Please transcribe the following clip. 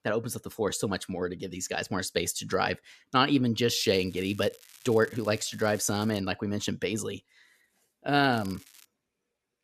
that opens up the floor so much more to give these guys more space to drive not even just Shay and Giddy but Dort who likes to drive some and like we mentioned Baisley. um